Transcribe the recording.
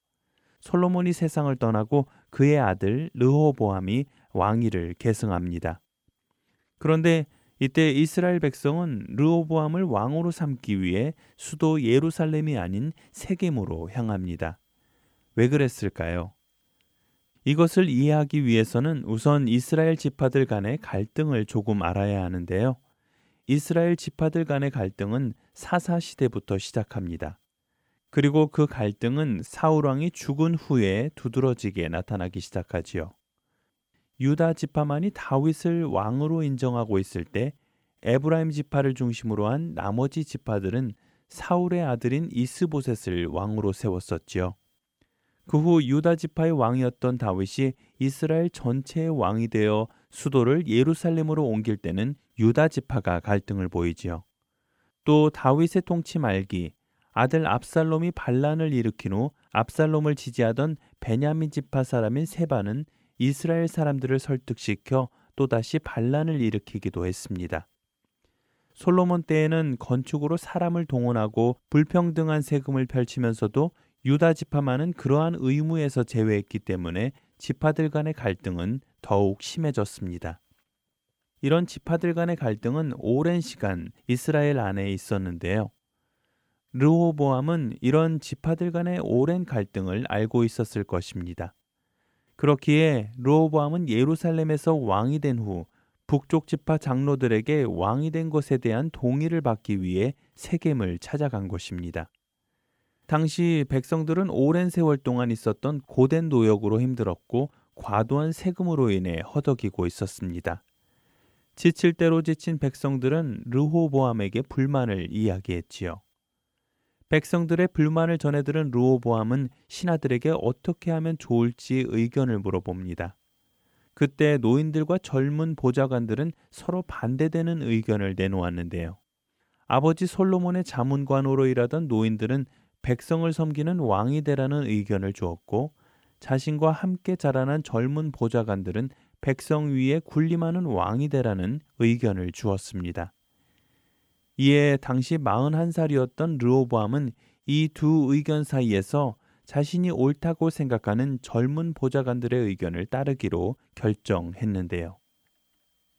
솔로몬이 세상을 떠나고 그의 아들 르호보암이 왕위를 계승합니다. 그런데 이때 이스라엘 백성은 르오보암을 왕으로 삼기 위해 수도 예루살렘이 아닌 세겜으로 향합니다. 왜 그랬을까요? 이것을 이해하기 위해서는 우선 이스라엘 지파들 간의 갈등을 조금 알아야 하는데요. 이스라엘 지파들 간의 갈등은 사사 시대부터 시작합니다. 그리고 그 갈등은 사울 왕이 죽은 후에 두드러지게 나타나기 시작하지요. 유다 지파만이 다윗을 왕으로 인정하고 있을 때, 에브라임 지파를 중심으로 한 나머지 지파들은 사울의 아들인 이스보셋을 왕으로 세웠었지요. 그후 유다 지파의 왕이었던 다윗이 이스라엘 전체의 왕이 되어 수도를 예루살렘으로 옮길 때는 유다 지파가 갈등을 보이지요. 또 다윗의 통치 말기, 아들 압살롬이 반란을 일으킨 후 압살롬을 지지하던 베냐민 지파 사람인 세바는 이스라엘 사람들을 설득시켜 또 다시 반란을 일으키기도 했습니다. 솔로몬 때에는 건축으로 사람을 동원하고 불평등한 세금을 펼치면서도 유다 지파만은 그러한 의무에서 제외했기 때문에 지파들 간의 갈등은 더욱 심해졌습니다. 이런 지파들 간의 갈등은 오랜 시간 이스라엘 안에 있었는데요. 르호보암은 이런 지파들 간의 오랜 갈등을 알고 있었을 것입니다. 그렇기에 르호보암은 예루살렘에서 왕이 된후 북쪽 지파 장로들에게 왕이 된 것에 대한 동의를 받기 위해 세겜을 찾아간 것입니다. 당시 백성들은 오랜 세월 동안 있었던 고된 노역으로 힘들었고 과도한 세금으로 인해 허덕이고 있었습니다. 지칠 대로 지친 백성들은 르호보암에게 불만을 이야기했지요. 백성들의 불만을 전해들은 루오보암은 신하들에게 어떻게 하면 좋을지 의견을 물어봅니다. 그때 노인들과 젊은 보좌관들은 서로 반대되는 의견을 내놓았는데요. 아버지 솔로몬의 자문관으로 일하던 노인들은 백성을 섬기는 왕이 되라는 의견을 주었고 자신과 함께 자라난 젊은 보좌관들은 백성 위에 군림하는 왕이 되라는 의견을 주었습니다. 이에 당시 41살이었던 르오보함은이두 의견 사이에서 자신이 옳다고 생각하는 젊은 보좌관들의 의견을 따르기로 결정했는데요.